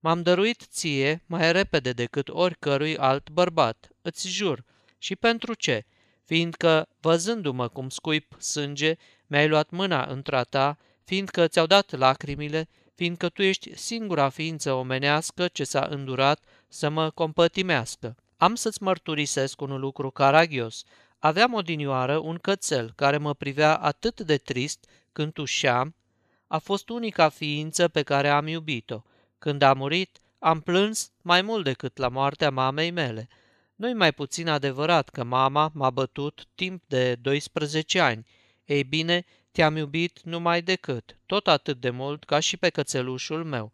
M-am dăruit ție mai repede decât oricărui alt bărbat, îți jur. Și pentru ce? Fiindcă, văzându-mă cum scuip sânge, mi-ai luat mâna în trata, fiindcă ți-au dat lacrimile, fiindcă tu ești singura ființă omenească ce s-a îndurat să mă compătimească. Am să-ți mărturisesc un lucru caragios. Aveam odinioară un cățel care mă privea atât de trist când tușeam. A fost unica ființă pe care am iubit-o. Când a murit, am plâns mai mult decât la moartea mamei mele. Nu-i mai puțin adevărat că mama m-a bătut timp de 12 ani. Ei bine, te-am iubit numai decât, tot atât de mult ca și pe cățelușul meu.